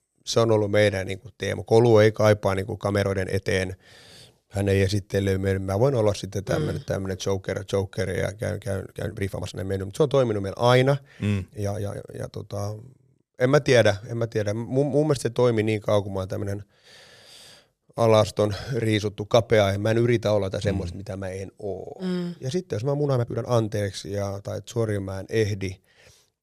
Se on ollut meidän niin kuin, teema. Kolu ei kaipaa niin kameroiden eteen hän ei esittely meidän. Mä voin olla sitten tämmöinen mm. joker, joker ja käyn, käyn, käyn, briefaamassa ne mutta se on toiminut meillä aina. Mm. Ja, ja, ja, ja tota, en mä tiedä, en mä tiedä. M- mun mielestä se toimi niin kauan, kun tämmöinen alaston riisuttu kapea ja mä en yritä olla jotain mm. semmoista, mitä mä en oo. Mm. Ja sitten jos mä munaan, mä pyydän anteeksi ja, tai että mä en ehdi.